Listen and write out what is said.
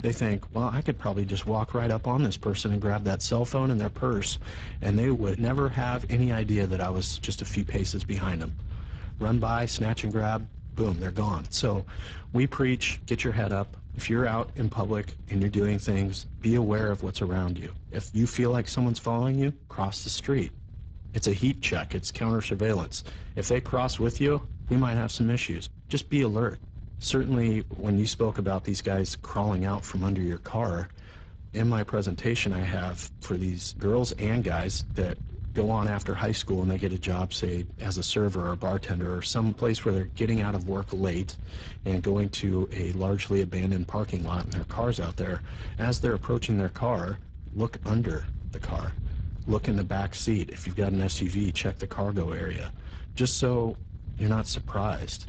they think, well, I could probably just walk right up on this person and grab that cell phone and their purse, and they would never have any idea that I was just a few paces behind them. Run by, snatch and grab. Boom, they're gone. So we preach get your head up. If you're out in public and you're doing things, be aware of what's around you. If you feel like someone's following you, cross the street. It's a heat check, it's counter surveillance. If they cross with you, we might have some issues. Just be alert. Certainly, when you spoke about these guys crawling out from under your car, in my presentation, I have for these girls and guys that go on after high school and they get a job say as a server or a bartender or some place where they're getting out of work late and going to a largely abandoned parking lot and their cars out there as they're approaching their car look under the car look in the back seat if you've got an SUV check the cargo area just so you're not surprised